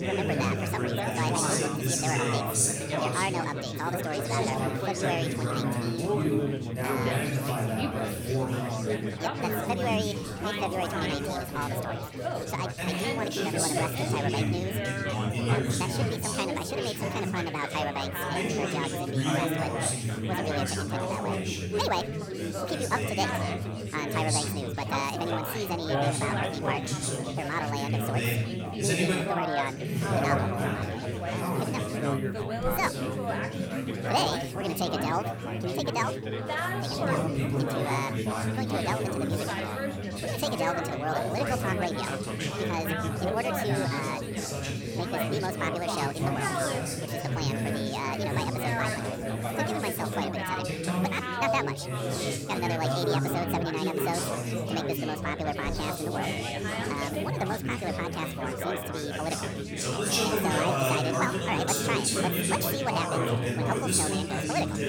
remembered that for some reason. So I, I did look to see if there were updates, and there are no updates. All the stories about it are from February 2019. Um, yep, that's February, mid February 2019, is all the stories so I, I do want to keep everyone abreast of tyra bank news. that that should be some kind of, i should have made some kind of pun about tyra banks and her jugs and being abreast, but it wasn't really a t- intended that way. anyway, we'll keep you up to date on tyra banks news, but uh, if anyone sees anything about her theme park, her model land of sorts, me being an authority on the novel, model land, um, good to know. So today we're going to take a delve. Can you take a delve? Take an Adele into uh, going to a delve into the music of Adele. We're going to take a delve into the world of political talk radio because in order to uh, make this the most popular show in the world, which is the plan for the uh, you know by episode five hundred. So I've given myself quite a bit of time, but not not that much. Got another like 80 episodes, 79 episodes to make this the most popular podcast in the world. Um, one of the most popular podcast forms seems to be political. And so I've decided, well, all right, let's try it. Let's, let's see what happens when Helpful Snowman goes political.